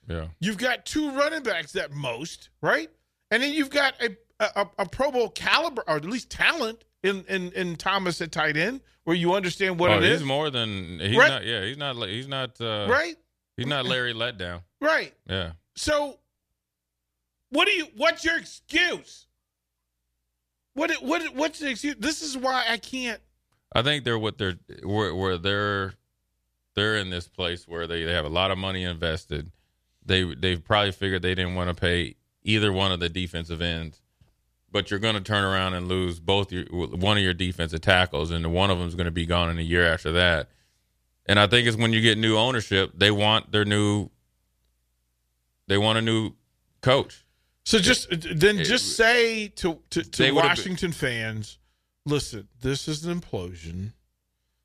you've got two running backs that most right and then you've got a a, a, a Pro Bowl caliber, or at least talent, in, in, in Thomas at tight end, where you understand what oh, it is. He's More than he's right? not. Yeah, he's not. He's not. Uh, right. He's not Larry. Letdown. Right. Yeah. So, what do you? What's your excuse? What? What? What's the excuse? This is why I can't. I think they're what they're where, where they're they're in this place where they, they have a lot of money invested. They they probably figured they didn't want to pay either one of the defensive ends but you're going to turn around and lose both your, one of your defensive tackles and one of them is going to be gone in a year after that and i think it's when you get new ownership they want their new they want a new coach so it, just then it, just say to, to, to washington been, fans listen this is an implosion